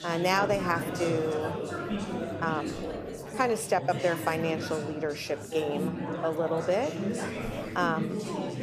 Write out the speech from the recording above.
and uh, now they have to um, kind of step up their financial leadership game a little bit um,